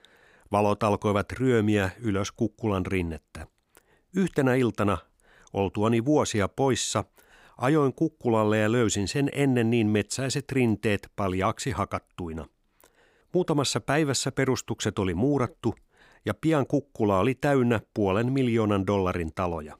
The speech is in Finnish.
Valot alkoivat ryömiä ylös kukkulan rinnettä. Yhtenä iltana, oltuani vuosia poissa, ajoin kukkulalle ja löysin sen ennen niin metsäiset rinteet paljaaksi hakattuina. Muutamassa päivässä perustukset oli muurattu ja pian kukkula oli täynnä puolen miljoonan dollarin taloja.